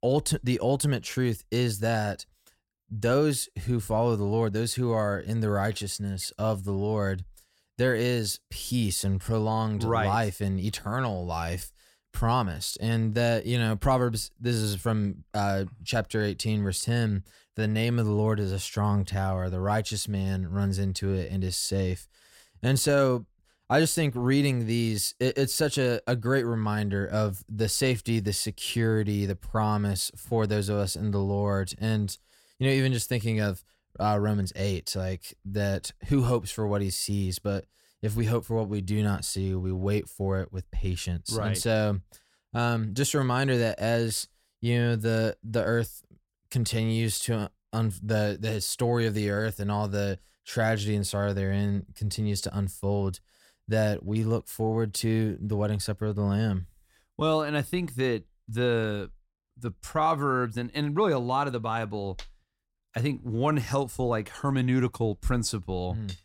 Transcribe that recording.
the ultimate truth is that those who follow the Lord, those who are in the righteousness of the Lord, there is peace and prolonged right. life and eternal life promised. And that, you know, Proverbs, this is from uh, chapter 18, verse 10, the name of the Lord is a strong tower. The righteous man runs into it and is safe. And so. I just think reading these, it, it's such a, a great reminder of the safety, the security, the promise for those of us in the Lord. And, you know, even just thinking of uh, Romans 8, like that who hopes for what he sees, but if we hope for what we do not see, we wait for it with patience. Right. And so, um, just a reminder that as, you know, the the earth continues to, un- the the story of the earth and all the tragedy and sorrow therein continues to unfold that we look forward to the wedding supper of the Lamb. Well, and I think that the the Proverbs and and really a lot of the Bible, I think one helpful like hermeneutical principle. Mm,